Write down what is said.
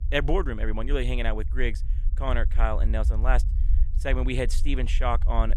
Boardroom, everyone. You're really hanging out with Griggs, Connor, Kyle, and Nelson. Last segment we had Steven Shock on